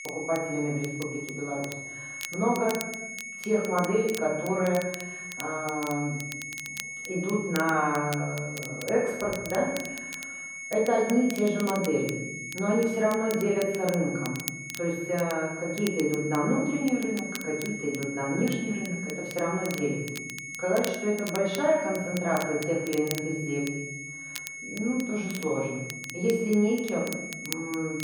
покупателями в Республике Беларусь. Много тех моделей, которые Идут на экспорт, да, это одни и те же модели, но они все равно делятся рынком. То есть какие-то идут на внутренний рынок, какие-то идут на внешний рынок, это все равно делится. Сказать, что это большая концентрация тех или иных изделий ну, тоже сложно. Есть линейки